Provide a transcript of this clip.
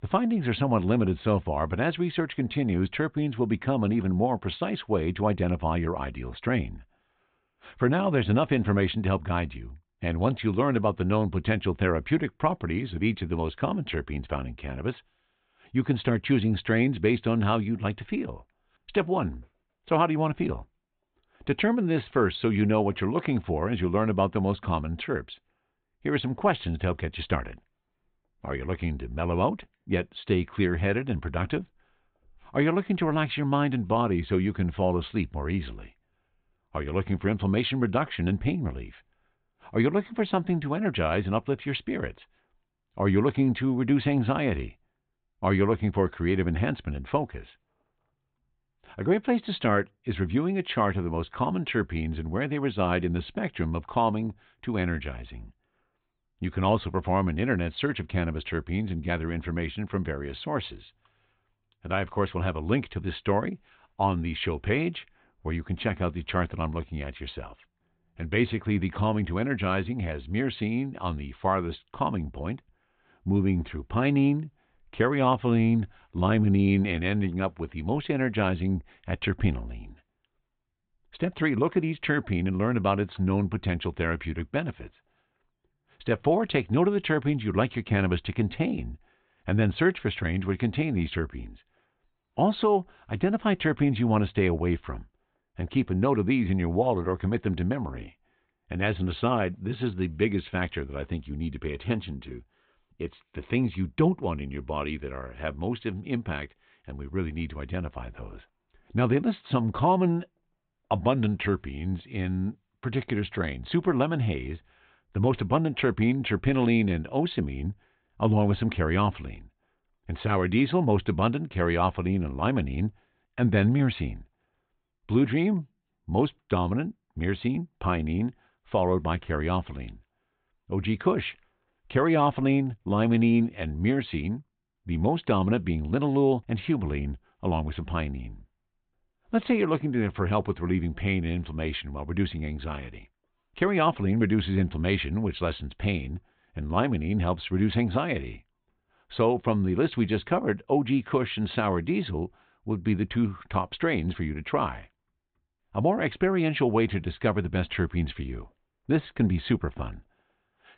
The findings are somewhat limited so far, but as research continues, terpenes will become an even more precise way to identify your ideal strain. For now, there's enough information to help guide you, and once you learn about the known potential therapeutic properties of each of the most common terpenes found in cannabis, you can start choosing strains based on how you'd like to feel. Step 1 So, how do you want to feel? Determine this first so you know what you're looking for as you learn about the most common terps. Here are some questions to help get you started. Are you looking to mellow out yet stay clear headed and productive? Are you looking to relax your mind and body so you can fall asleep more easily? Are you looking for inflammation reduction and pain relief? Are you looking for something to energize and uplift your spirits? Are you looking to reduce anxiety? Are you looking for creative enhancement and focus? A great place to start is reviewing a chart of the most common terpenes and where they reside in the spectrum of calming to energizing. You can also perform an internet search of cannabis terpenes and gather information from various sources. And I, of course, will have a link to this story on the show page where you can check out the chart that I'm looking at yourself. And basically, the calming to energizing has myrcene on the farthest calming point, moving through pinene, caryophylline, limonene, and ending up with the most energizing at terpenoline. Step three look at each terpene and learn about its known potential therapeutic benefits step four take note of the terpenes you'd like your cannabis to contain and then search for strains would contain these terpenes also identify terpenes you want to stay away from and keep a note of these in your wallet or commit them to memory. and as an aside this is the biggest factor that i think you need to pay attention to it's the things you don't want in your body that are, have most of impact and we really need to identify those now they list some common abundant terpenes in particular strains super lemon haze. The most abundant terpene, terpinoline, and osamine, along with some caryophylline. And sour diesel, most abundant, caryophylline and limonene, and then myrcene. Blue Dream, most dominant, myrcene, pinene, followed by caryophylline. OG Kush, caryophylline, limonene, and myrcene, the most dominant being linalool and humulene, along with some pinene. Let's say you're looking to, for help with relieving pain and inflammation while reducing anxiety. Caryophylline reduces inflammation, which lessens pain, and limonene helps reduce anxiety. So, from the list we just covered, OG Kush and Sour Diesel would be the two top strains for you to try. A more experiential way to discover the best terpenes for you. This can be super fun.